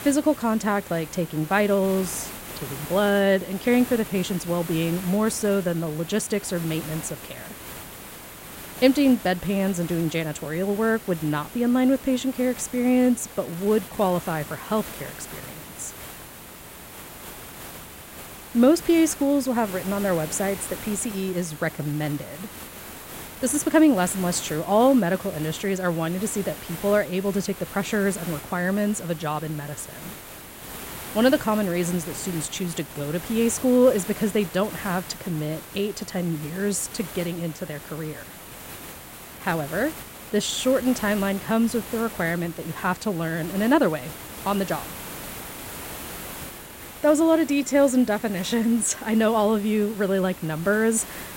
physical contact like taking vitals, taking blood, and caring for the patient's well being more so than the logistics or maintenance of care. Emptying bedpans and doing janitorial work would not be in line with patient care experience, but would qualify for health care experience. Most PA schools will have written on their websites that PCE is recommended. This is becoming less and less true. All medical industries are wanting to see that people are able to take the pressures and requirements of a job in medicine. One of the common reasons that students choose to go to PA school is because they don't have to commit eight to 10 years to getting into their career. However, this shortened timeline comes with the requirement that you have to learn in another way on the job. That was a lot of details and definitions. I know all of you really like numbers.